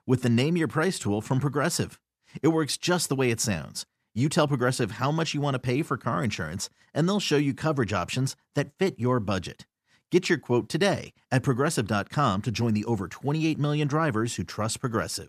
with the Name Your Price tool from Progressive. It works just the way it sounds. You tell Progressive how much you want to pay for car insurance, and they'll show you coverage options that fit your budget. Get your quote today at progressive.com to join the over 28 million drivers who trust